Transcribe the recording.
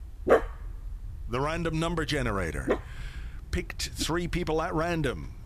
The random number generator picked three people at random